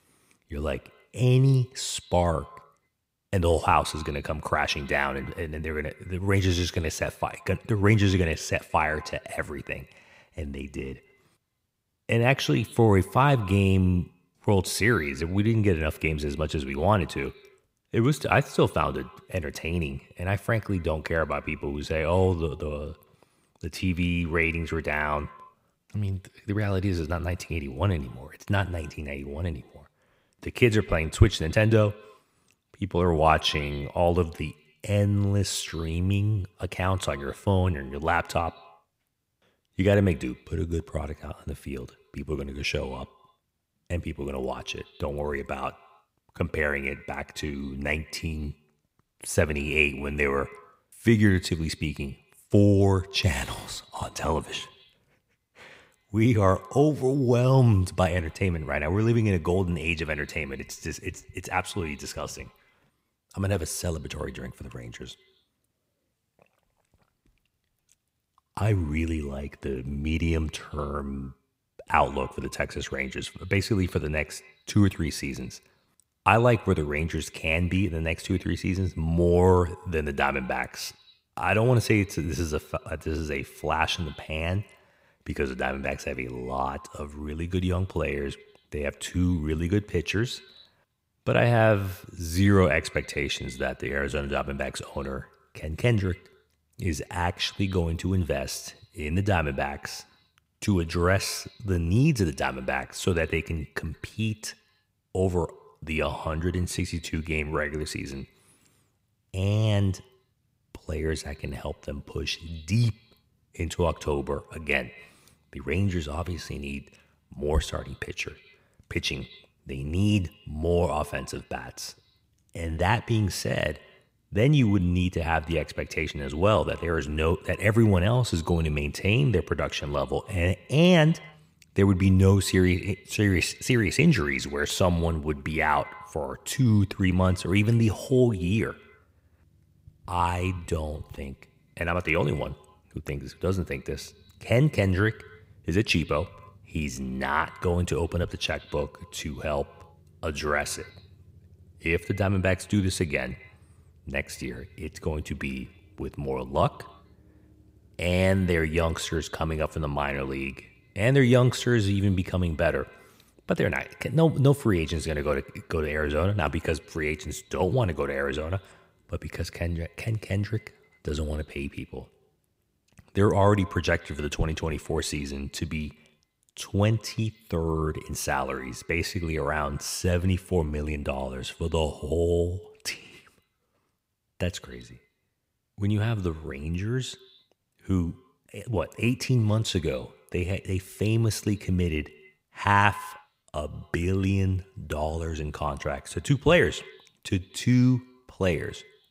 you're like any spark, and the whole house is going to come crashing down. And and they're gonna the Rangers is going to set fire. The Rangers are going to set fire to everything, and they did. And actually, for a five-game World Series, if we didn't get enough games as much as we wanted to. It was—I still found it entertaining. And I frankly don't care about people who say, "Oh, the the the TV ratings were down." I mean, the, the reality is, it's not 1981 anymore. It's not 1991 anymore. The kids are playing Twitch, Nintendo. People are watching all of the endless streaming accounts on your phone or your laptop. You got to make do put a good product out on the field. People are going to go show up and people are going to watch it. Don't worry about comparing it back to 1978 when they were figuratively speaking four channels on television. We are overwhelmed by entertainment right now. We're living in a golden age of entertainment. It's just it's it's absolutely disgusting. I'm going to have a celebratory drink for the Rangers. I really like the medium term outlook for the Texas Rangers. Basically for the next 2 or 3 seasons. I like where the Rangers can be in the next 2 or 3 seasons more than the Diamondbacks. I don't want to say it's, this is a this is a flash in the pan because the Diamondbacks have a lot of really good young players. They have two really good pitchers. But I have zero expectations that the Arizona Diamondbacks owner Ken Kendrick is actually going to invest in the Diamondbacks to address the needs of the Diamondbacks so that they can compete over the 162 game regular season and players that can help them push deep into October again. The Rangers obviously need more starting pitcher pitching. They need more offensive bats. And that being said, then you would need to have the expectation as well that there is no that everyone else is going to maintain their production level and and there would be no serious serious serious injuries where someone would be out for two, three months, or even the whole year. I don't think, and I'm not the only one who thinks who doesn't think this, Ken Kendrick is a cheapo. He's not going to open up the checkbook to help address it. If the Diamondbacks do this again next year it's going to be with more luck and their youngsters coming up in the minor league and their youngsters even becoming better but they're not no no free agent is going to go to go to arizona not because free agents don't want to go to arizona but because kendrick, ken kendrick doesn't want to pay people they're already projected for the 2024 season to be 23rd in salaries basically around 74 million dollars for the whole that's crazy. When you have the Rangers, who what eighteen months ago they had, they famously committed half a billion dollars in contracts to two players, to two players,